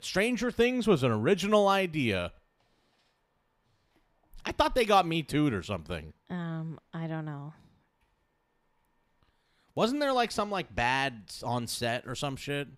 Stranger Things was an original idea. I thought they got me too, or something. Um, I don't know. Wasn't there like some like bad on set or some shit?